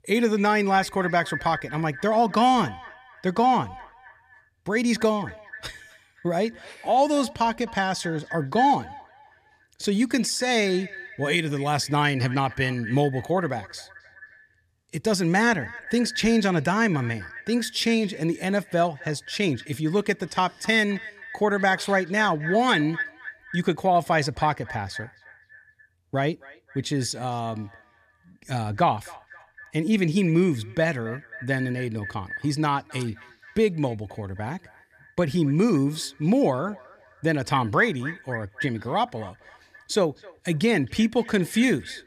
eight of the nine last quarterbacks were pocket. I'm like, they're all gone. They're gone. Brady's gone. right. All those pocket passers are gone. So, you can say, well, eight of the last nine have not been mobile quarterbacks. It doesn't matter. Things change on a dime, my man. Things change, and the NFL has changed. If you look at the top 10 quarterbacks right now, one, you could qualify as a pocket passer, right? Which is um, uh, Goff. And even he moves better than an Aiden O'Connell. He's not a big mobile quarterback, but he moves more than a Tom Brady or a Jimmy Garoppolo. So again people confuse